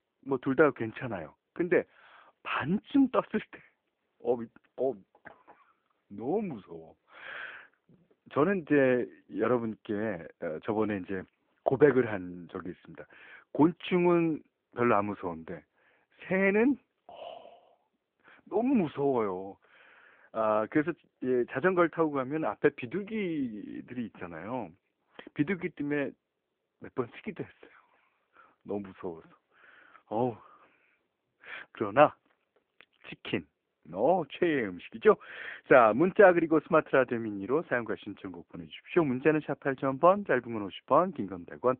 뭐, 둘다 괜찮아요. 근데, 반쯤 떴을 때, 어, 미, 어, 너무 무서워. 저는 이제, 여러분께 저번에 이제, 고백을 한 적이 있습니다. 곤충은 별로 안 무서운데, 새는, 어, 너무 무서워요. 아, 그래서, 자전거를 타고 가면 앞에 비둘기들이 있잖아요. 비둘기 때문에, 몇번쓰기도 했어요. 너무 무서워서. 어우 그러나 치킨. 너최애 음식이죠. 자, 문자 그리고 스마트 라디오 미니로 사용하실 신청곡 보내 주십시오. 문자는 7800원, 짧은 건 50원, 긴건 100원.